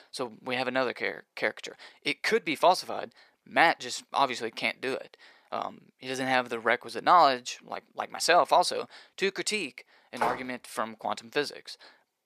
So we have another character. It could be falsified. Matt just obviously can't do it. Um, he doesn't have the requisite knowledge, like like myself, also, to critique an argument from quantum physics.